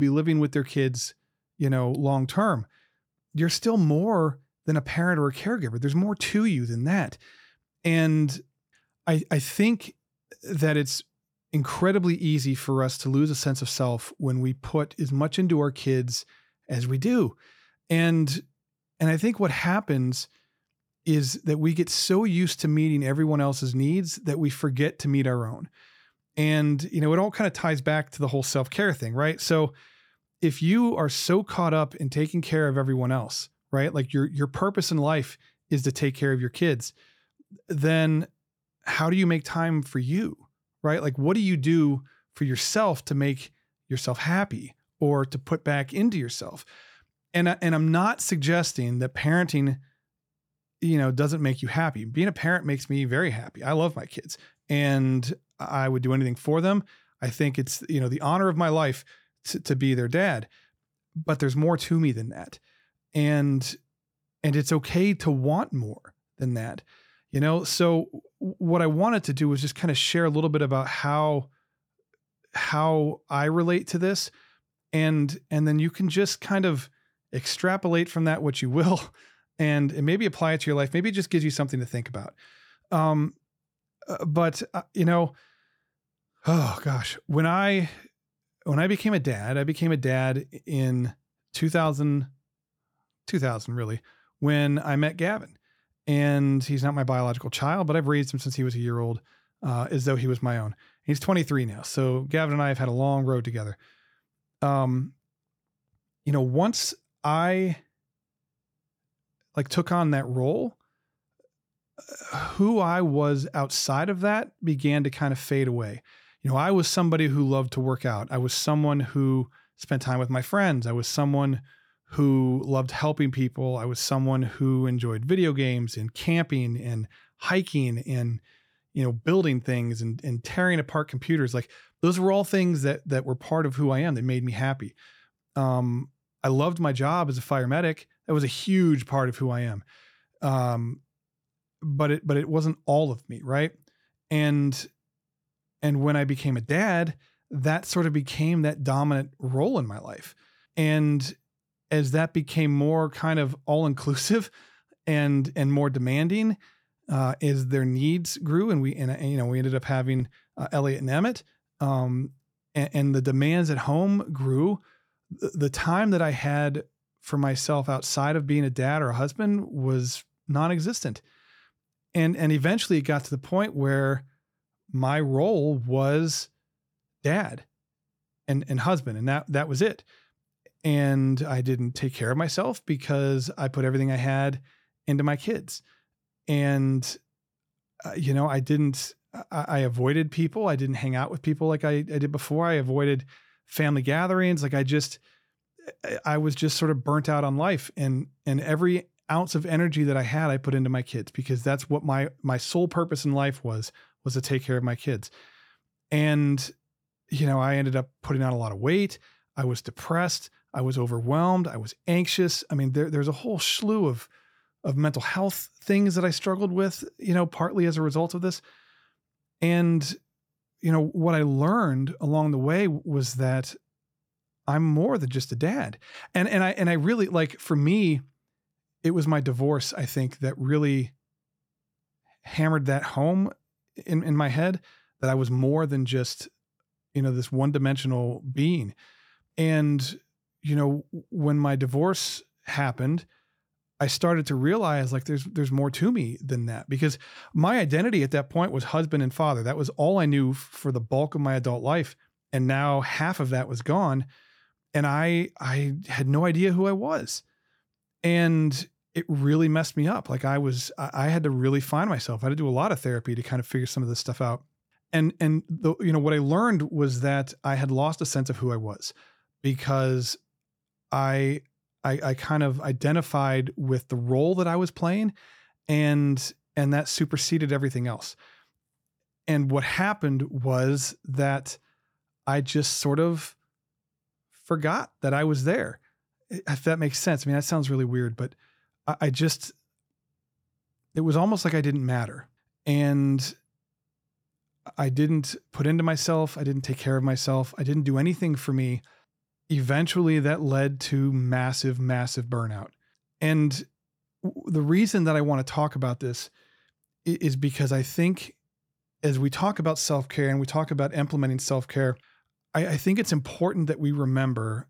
be living with their kids, you know, long term, you're still more than a parent or a caregiver there's more to you than that and I, I think that it's incredibly easy for us to lose a sense of self when we put as much into our kids as we do and, and i think what happens is that we get so used to meeting everyone else's needs that we forget to meet our own and you know it all kind of ties back to the whole self-care thing right so if you are so caught up in taking care of everyone else Right, like your, your purpose in life is to take care of your kids. Then, how do you make time for you? Right, like what do you do for yourself to make yourself happy or to put back into yourself? And and I'm not suggesting that parenting, you know, doesn't make you happy. Being a parent makes me very happy. I love my kids, and I would do anything for them. I think it's you know the honor of my life to, to be their dad. But there's more to me than that and and it's okay to want more than that you know so w- what i wanted to do was just kind of share a little bit about how how i relate to this and and then you can just kind of extrapolate from that what you will and, and maybe apply it to your life maybe it just gives you something to think about um, uh, but uh, you know oh gosh when i when i became a dad i became a dad in 2000 2000 really when I met Gavin and he's not my biological child but I've raised him since he was a year old uh, as though he was my own. He's 23 now. So Gavin and I have had a long road together. Um you know, once I like took on that role who I was outside of that began to kind of fade away. You know, I was somebody who loved to work out. I was someone who spent time with my friends. I was someone who loved helping people. I was someone who enjoyed video games and camping and hiking and you know building things and and tearing apart computers. Like those were all things that that were part of who I am that made me happy. Um I loved my job as a fire medic. That was a huge part of who I am. Um but it but it wasn't all of me, right? And and when I became a dad, that sort of became that dominant role in my life. And as that became more kind of all inclusive, and, and more demanding, uh, as their needs grew, and we and, and you know we ended up having uh, Elliot and Emmett, um, and, and the demands at home grew. The time that I had for myself outside of being a dad or a husband was non-existent, and and eventually it got to the point where my role was dad and and husband, and that that was it and i didn't take care of myself because i put everything i had into my kids and uh, you know i didn't i avoided people i didn't hang out with people like I, I did before i avoided family gatherings like i just i was just sort of burnt out on life and and every ounce of energy that i had i put into my kids because that's what my my sole purpose in life was was to take care of my kids and you know i ended up putting on a lot of weight i was depressed I was overwhelmed. I was anxious. I mean, there, there's a whole slew of, of mental health things that I struggled with. You know, partly as a result of this, and, you know, what I learned along the way was that I'm more than just a dad. And and I and I really like for me, it was my divorce. I think that really hammered that home, in in my head, that I was more than just, you know, this one-dimensional being, and. You know, when my divorce happened, I started to realize like there's there's more to me than that because my identity at that point was husband and father. That was all I knew for the bulk of my adult life, and now half of that was gone, and I I had no idea who I was, and it really messed me up. Like I was I had to really find myself. I had to do a lot of therapy to kind of figure some of this stuff out, and and the you know what I learned was that I had lost a sense of who I was because i I kind of identified with the role that I was playing and and that superseded everything else. And what happened was that I just sort of forgot that I was there. If that makes sense. I mean, that sounds really weird, but I, I just it was almost like I didn't matter. And I didn't put into myself. I didn't take care of myself. I didn't do anything for me. Eventually, that led to massive, massive burnout. And the reason that I want to talk about this is because I think as we talk about self care and we talk about implementing self care, I, I think it's important that we remember